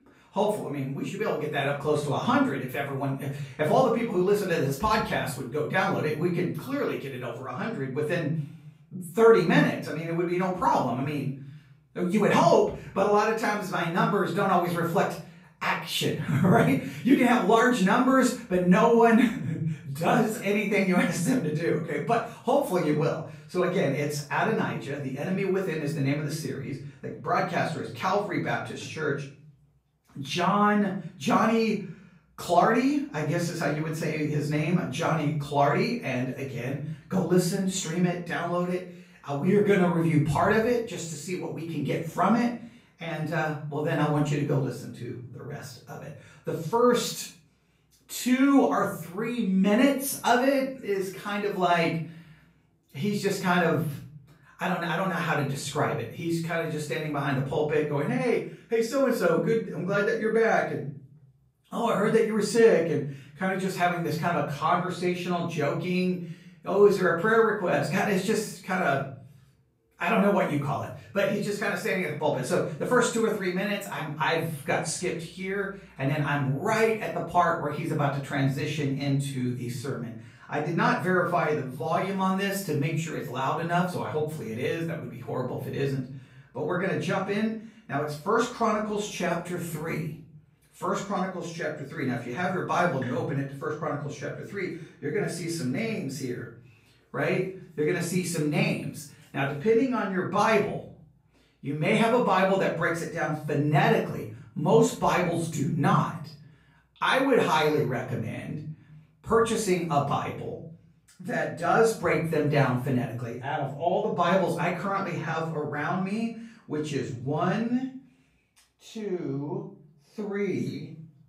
Hopefully, I mean, we should be able to get that up close to 100 if everyone, if, if all the people who listen to this podcast would go download it, we could clearly get it over 100 within 30 minutes. I mean, it would be no problem. I mean, you would hope, but a lot of times my numbers don't always reflect action, right? You can have large numbers, but no one does anything you ask them to do, okay? But hopefully you will. So again, it's Adonijah. The Enemy Within is the name of the series. The broadcaster is Calvary Baptist Church. John Johnny Clardy, I guess is how you would say his name. Johnny Clardy, and again, go listen, stream it, download it. Uh, we are going to review part of it just to see what we can get from it, and uh, well, then I want you to go listen to the rest of it. The first two or three minutes of it is kind of like he's just kind of. I don't I don't know how to describe it. He's kind of just standing behind the pulpit going, "Hey, hey so and so, good I'm glad that you're back and oh, I heard that you were sick and kind of just having this kind of a conversational joking, oh, is there a prayer request?" God, it's just kind of I don't know what you call it, but he's just kind of standing at the pulpit. So, the first two or three minutes, I'm, I've got skipped here, and then I'm right at the part where he's about to transition into the sermon. I did not verify the volume on this to make sure it's loud enough, so hopefully it is. That would be horrible if it isn't, but we're going to jump in. Now, it's 1 Chronicles chapter 3. 1 Chronicles chapter 3. Now, if you have your Bible and you open it to 1 Chronicles chapter 3, you're going to see some names here, right? You're going to see some names. Now, depending on your Bible, you may have a Bible that breaks it down phonetically. Most Bibles do not. I would highly recommend purchasing a Bible that does break them down phonetically. Out of all the Bibles I currently have around me, which is one, two, three,